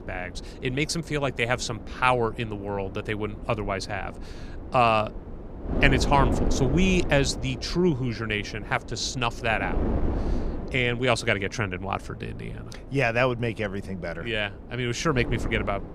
it makes them feel like they have some power in the world that they wouldn't otherwise have. Uh, and it's harmful. So we, as the true Hoosier Nation, have to snuff that out. And we also got to get Trend in Watford to Indiana. Yeah, that would make everything better. Yeah. I mean it would sure make me forget about